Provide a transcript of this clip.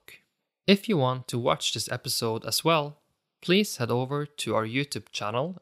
If you want to watch this episode as well, please head over to our YouTube channel